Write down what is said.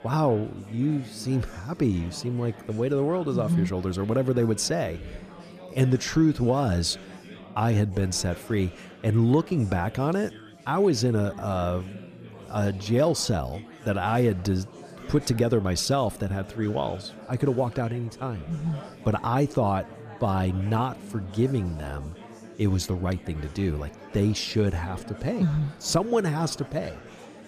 wow, you seem happy. You seem like the weight of the world is mm-hmm. off your shoulders, or whatever they would say. And the truth was, I had been set free, and looking back on it, I was in a, a a jail cell that I had put together myself that had three walls. I could have walked out any time, mm-hmm. but I thought by not forgiving them, it was the right thing to do. Like they should have to pay; mm-hmm. someone has to pay.